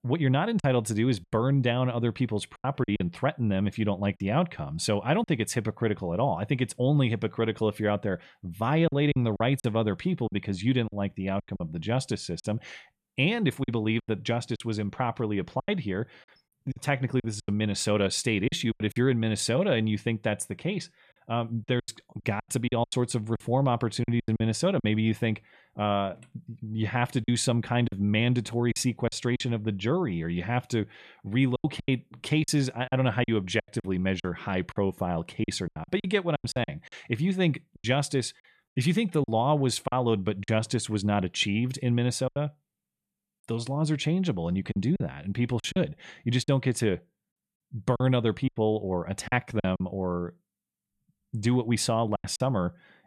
what you're not entitled to do is burn down other people's property and threaten them if you don't like the outcome. So I don't think it's hypocritical at all. I think it's only hypocritical if you're out there violating the rights of other people because you didn't like the outcome of the justice system. And if we believe that justice was improperly applied here, technically this is a Minnesota state issue, but if you're in Minnesota and you think that's the case, um, there's got to be all sorts of reform opportunities in Minnesota. Maybe you think uh, you have to do some kind of mandatory sequestration of the jury or you have to relocate cases. I don't know how you objectively measure high profile case or not, but you get what I'm saying. If you think justice, if you think the law was followed, but justice was not achieved in Minnesota, those laws are changeable and you can do that and people should you just don't get to burn other people or attack them or do what we saw last summer